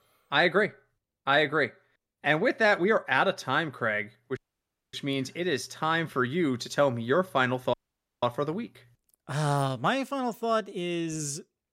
I agree. I agree. And with that, we are out of time, Craig, which means it is time for you to tell me your final thought for the week. Uh, my final thought is